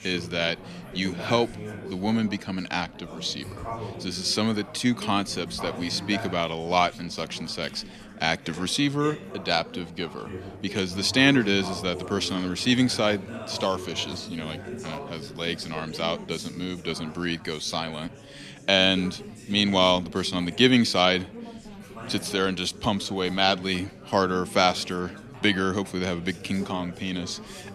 is that you help the woman become an active receiver. So this is some of the two concepts that we speak about a lot in suction sex, active receiver, adaptive giver because the standard is, is that the person on the receiving side starfishes you know like uh, has legs and arms out doesn't move doesn't breathe goes silent and meanwhile the person on the giving side sits there and just pumps away madly harder faster bigger hopefully they have a big king kong penis